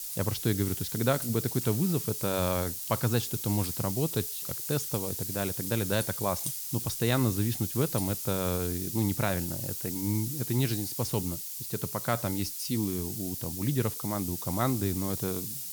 Я про что и говорю. То есть когда как бы какой-то вызов, это показать, что это может работать, как тестово и так далее, так далее, да, это классно. Но постоянно зависнуть в этом, это ну, неправильно, это, это не жизнеспособно. То есть это пока там есть силы у, там, у лидеров команды, у команды, но это...